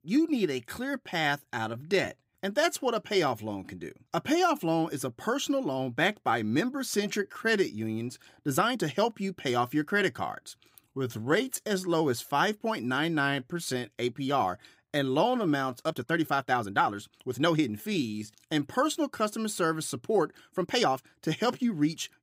you need a clear path out of debt. And that's what a payoff loan can do. A payoff loan is a personal loan backed by member centric credit unions designed to help you pay off your credit cards. With rates as low as 5.99% APR and loan amounts up to $35,000 with no hidden fees, and personal customer service support from Payoff to help you reach